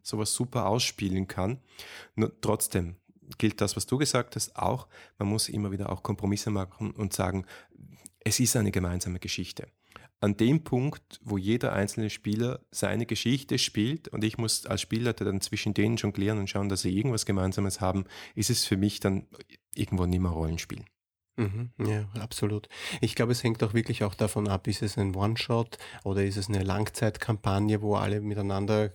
sowas super ausspielen kann. Nur trotzdem gilt das, was du gesagt hast, auch, man muss immer wieder auch Kompromisse machen und sagen, es ist eine gemeinsame Geschichte. An dem Punkt, wo jeder einzelne Spieler seine Geschichte spielt und ich muss als Spielleiter dann zwischen denen schon klären und schauen, dass sie irgendwas gemeinsames haben, ist es für mich dann irgendwo nicht mehr Rollenspiel. Mhm. Mhm. Ja, absolut. Ich glaube, es hängt auch wirklich auch davon ab, ist es ein One-Shot oder ist es eine Langzeitkampagne, wo alle miteinander